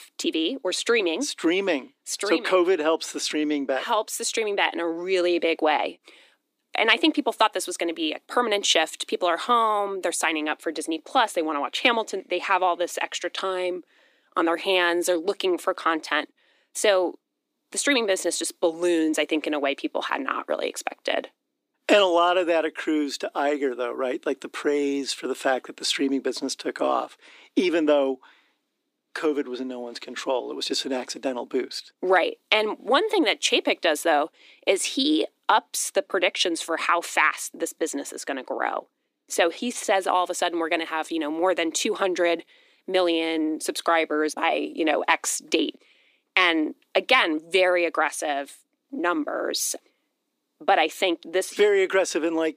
TV or streaming. Streaming. streaming. So COVID helps the streaming bet. Helps the streaming bet in a really big way. And I think people thought this was going to be a permanent shift. People are home. They're signing up for Disney Plus. They want to watch Hamilton. They have all this extra time on their hands. They're looking for content. So the streaming business just balloons, I think, in a way people had not really expected. And a lot of that accrues to Iger, though, right? Like the praise for the fact that the streaming business took off, even though. COVID was in no one's control. It was just an accidental boost. Right. And one thing that Chapic does though is he ups the predictions for how fast this business is going to grow. So he says all of a sudden we're going to have, you know, more than 200 million subscribers by, you know, X date. And again, very aggressive numbers. But I think this very aggressive in